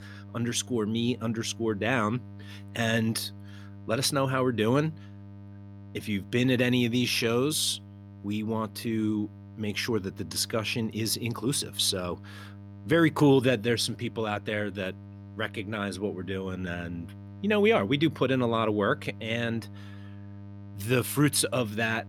underscore me underscore down and let us know how we're doing if you've been at any of these shows we want to make sure that the discussion is inclusive so very cool that there's some people out there that recognize what we're doing and you know we are we do put in a lot of work and the fruits of that